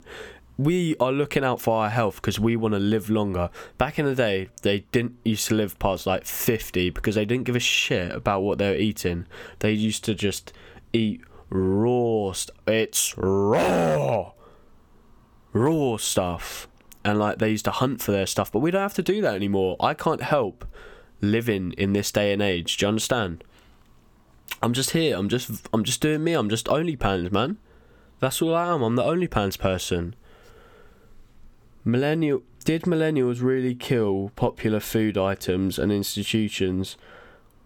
We are looking out for our health because we want to live longer. Back in the day, they didn't used to live past like 50 because they didn't give a shit about what they were eating. They used to just eat. Raw, st- it's raw, raw stuff, and like they used to hunt for their stuff, but we don't have to do that anymore. I can't help living in this day and age. Do you understand? I'm just here. I'm just, I'm just doing me. I'm just only man. That's all I am. I'm the only pants person. Millennial? Did millennials really kill popular food items and institutions,